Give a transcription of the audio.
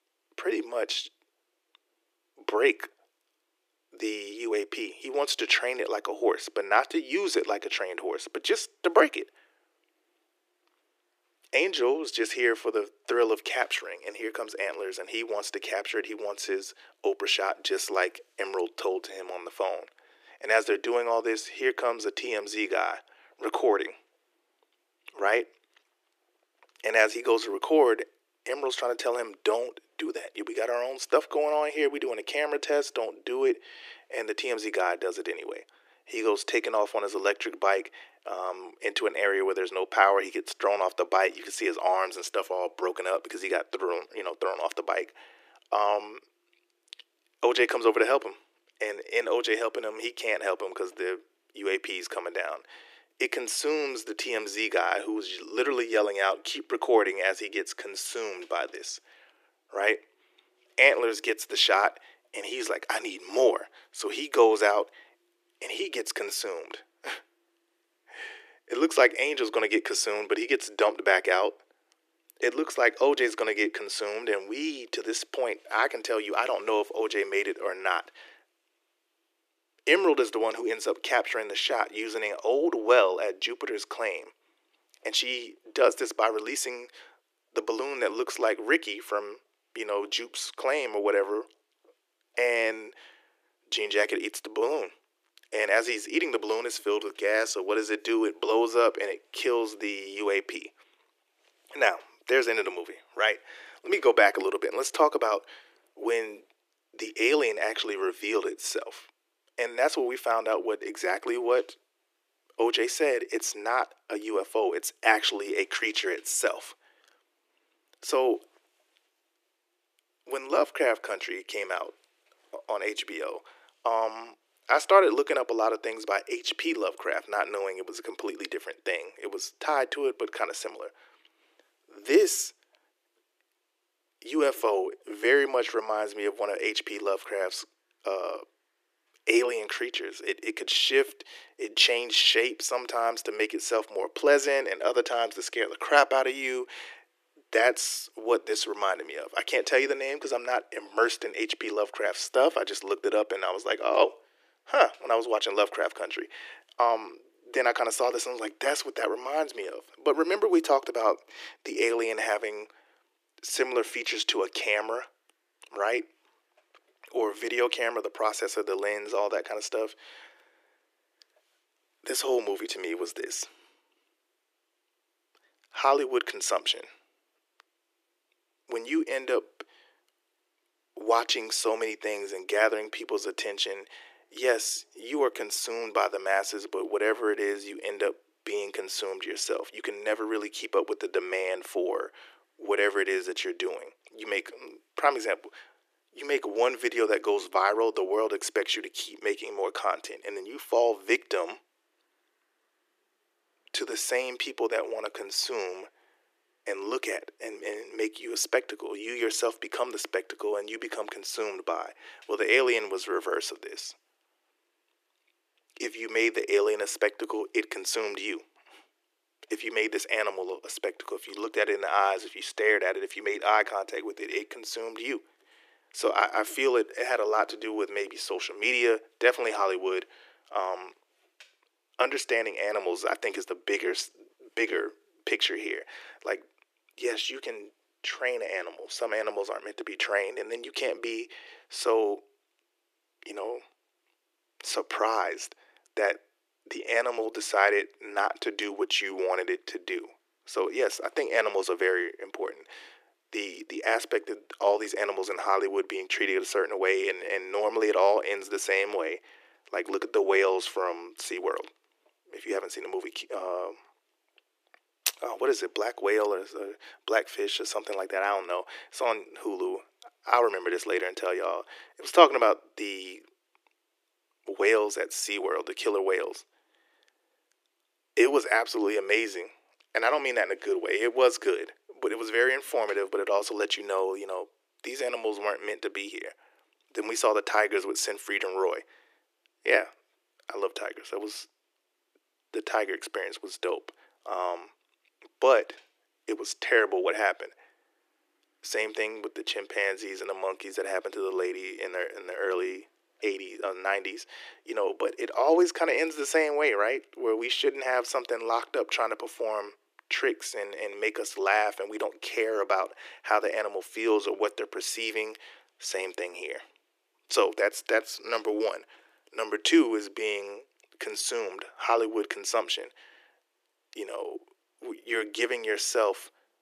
pretty much break the UAP. He wants to train it like a horse, but not to use it like a trained horse, but just to break it. Angel's just here for the thrill of capturing, and here comes Antlers, and he wants to capture it. He wants his Oprah shot, just like Emerald told to him on the phone. And as they're doing all this, here comes a TMZ guy recording, right? And as he goes to record, Emerald's trying to tell him, don't. Do that. We got our own stuff going on here. we doing a camera test. Don't do it. And the TMZ guy does it anyway. He goes taking off on his electric bike um, into an area where there's no power. He gets thrown off the bike. You can see his arms and stuff all broken up because he got thrown, you know, thrown off the bike. Um, OJ comes over to help him, and in OJ helping him, he can't help him because the UAP is coming down. It consumes the TMZ guy who's literally yelling out, "Keep recording!" as he gets consumed by this. Right? Antlers gets the shot and he's like, I need more. So he goes out and he gets consumed. it looks like Angel's going to get consumed, but he gets dumped back out. It looks like OJ's going to get consumed. And we, to this point, I can tell you, I don't know if OJ made it or not. Emerald is the one who ends up capturing the shot using an old well at Jupiter's claim. And she does this by releasing the balloon that looks like Ricky from you know jupe's claim or whatever and jean jacket eats the balloon and as he's eating the balloon it's filled with gas so what does it do it blows up and it kills the uap now there's the end of the movie right let me go back a little bit and let's talk about when the alien actually revealed itself and that's what we found out what exactly what oj said it's not a ufo it's actually a creature itself so when Lovecraft Country came out on HBO, um, I started looking up a lot of things by HP Lovecraft, not knowing it was a completely different thing. It was tied to it, but kind of similar. This UFO very much reminds me of one of HP Lovecraft's uh, alien creatures. It, it could shift, it changed shape sometimes to make itself more pleasant, and other times to scare the crap out of you. That's what this reminded me of. I can't tell you the name because I'm not immersed in H.P. Lovecraft stuff. I just looked it up and I was like, oh, huh, when I was watching Lovecraft Country. Um, then I kind of saw this and I was like, that's what that reminds me of. But remember, we talked about the alien having similar features to a camera, right? Or video camera, the processor, the lens, all that kind of stuff. This whole movie to me was this Hollywood consumption when you end up watching so many things and gathering people's attention yes you are consumed by the masses but whatever it is you end up being consumed yourself you can never really keep up with the demand for whatever it is that you're doing you make prime example you make one video that goes viral the world expects you to keep making more content and then you fall victim to the same people that want to consume and look at and, and make you a spectacle. You yourself become the spectacle, and you become consumed by. Well, the alien was reverse of this. If you made the alien a spectacle, it consumed you. If you made this animal a spectacle, if you looked at it in the eyes, if you stared at it, if you made eye contact with it, it consumed you. So I, I feel it it had a lot to do with maybe social media, definitely Hollywood. Um, understanding animals, I think, is the biggest bigger picture here, like. Yes, you can train animals. Some animals aren't meant to be trained and then you can't be so you know surprised that the animal decided not to do what you wanted it to do. So yes, I think animals are very important. The the aspect of all these animals in Hollywood being treated a certain way and and normally it all ends the same way. Like look at the whales from SeaWorld. If you haven't seen the movie uh Oh, what is it? Black whale or uh, black fish or something like that? I don't know. It's on Hulu. I'll remember this later and tell y'all. It was talking about the whales at SeaWorld, the killer whales. It was absolutely amazing. And I don't mean that in a good way. It was good, but it was very informative. But it also let you know, you know, these animals weren't meant to be here. Then we saw the tigers with Sinfried and Roy. Yeah, I love tigers. That was the tiger experience was dope. Um, but it was terrible what happened same thing with the chimpanzees and the monkeys that happened to the lady in the, in the early 80s or uh, 90s you know but it always kind of ends the same way right where we shouldn't have something locked up trying to perform tricks and, and make us laugh and we don't care about how the animal feels or what they're perceiving same thing here so that's that's number one number two is being consumed hollywood consumption you know you're giving yourself